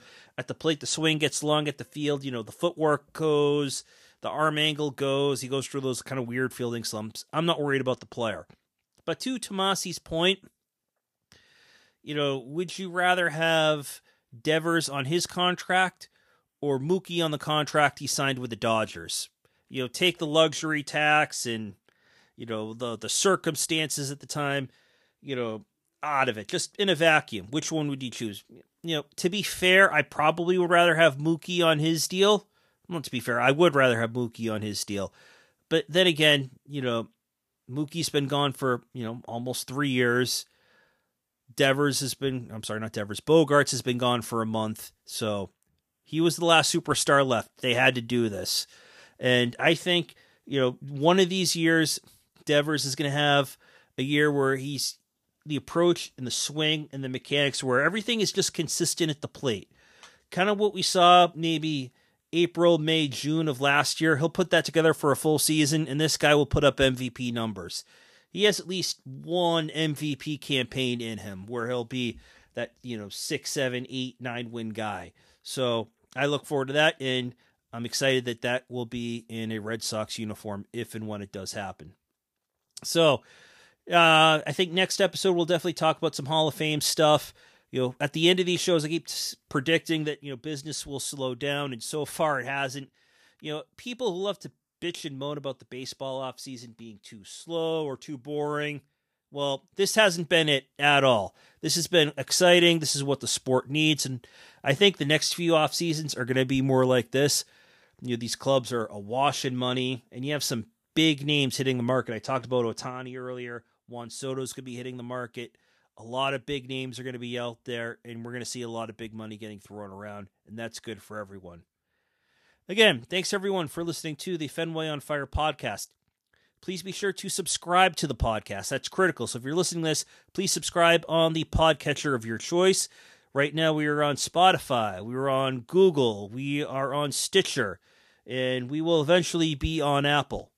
at the plate, the swing gets long at the field. You know, the footwork goes, the arm angle goes. He goes through those kind of weird fielding slumps. I'm not worried about the player. But to Tomasi's point, you know, would you rather have Devers on his contract? Or Mookie on the contract he signed with the Dodgers. You know, take the luxury tax and you know the the circumstances at the time, you know, out of it. Just in a vacuum. Which one would you choose? You know, to be fair, I probably would rather have Mookie on his deal. Well, to be fair, I would rather have Mookie on his deal. But then again, you know, Mookie's been gone for, you know, almost three years. Devers has been I'm sorry, not Devers. Bogarts has been gone for a month, so he was the last superstar left. They had to do this. And I think, you know, one of these years, Devers is going to have a year where he's the approach and the swing and the mechanics where everything is just consistent at the plate. Kind of what we saw maybe April, May, June of last year. He'll put that together for a full season and this guy will put up MVP numbers. He has at least one MVP campaign in him where he'll be that, you know, six, seven, eight, nine win guy. So i look forward to that and i'm excited that that will be in a red sox uniform if and when it does happen so uh, i think next episode we'll definitely talk about some hall of fame stuff you know at the end of these shows i keep predicting that you know business will slow down and so far it hasn't you know people who love to bitch and moan about the baseball off season being too slow or too boring well this hasn't been it at all this has been exciting this is what the sport needs and I think the next few off seasons are going to be more like this. You know, these clubs are awash in money, and you have some big names hitting the market. I talked about Otani earlier. Juan Soto's going to be hitting the market. A lot of big names are going to be out there, and we're going to see a lot of big money getting thrown around, and that's good for everyone. Again, thanks everyone for listening to the Fenway on Fire podcast. Please be sure to subscribe to the podcast. That's critical. So if you're listening to this, please subscribe on the podcatcher of your choice. Right now we are on Spotify, we are on Google, we are on Stitcher, and we will eventually be on Apple.